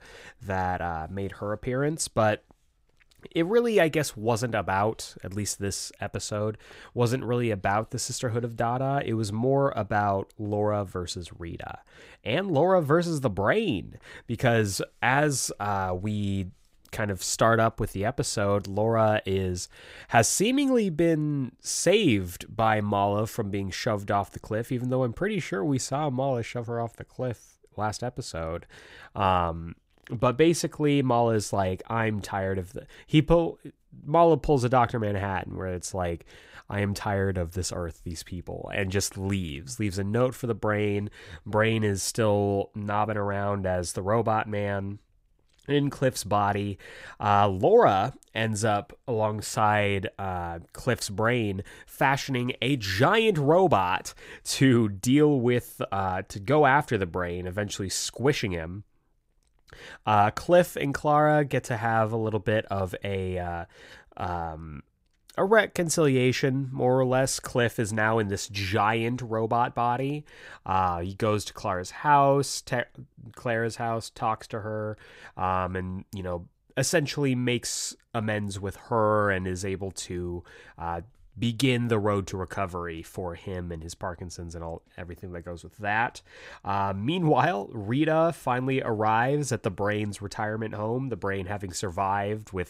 that uh, made her appearance, but. It really, I guess, wasn't about at least this episode, wasn't really about the sisterhood of Dada. It was more about Laura versus Rita and Laura versus the brain. Because as uh, we kind of start up with the episode, Laura is has seemingly been saved by Mala from being shoved off the cliff, even though I'm pretty sure we saw Mala shove her off the cliff last episode. Um, but basically, Mala's like, I'm tired of the. He pull- Mala pulls a Dr. Manhattan where it's like, I am tired of this earth, these people, and just leaves. Leaves a note for the brain. Brain is still knobbing around as the robot man in Cliff's body. Uh, Laura ends up alongside uh, Cliff's brain, fashioning a giant robot to deal with, uh, to go after the brain, eventually squishing him. Uh, Cliff and Clara get to have a little bit of a uh, um, a reconciliation, more or less. Cliff is now in this giant robot body. Uh, he goes to Clara's house. Te- Clara's house talks to her, um, and you know, essentially makes amends with her and is able to. Uh, Begin the road to recovery for him and his Parkinson's and all everything that goes with that. Uh, meanwhile, Rita finally arrives at the brain's retirement home, the brain having survived